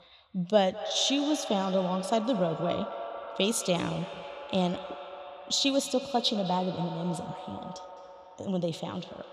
but she was found alongside the roadway, face down, and she was still clutching a bag of m&ms in her hand when they found her